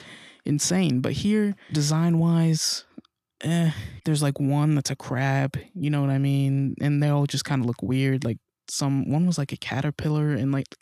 insane but here design wise eh, there's like one that's a crab you know what I mean and they all just kind of look weird like some one was like a caterpillar and like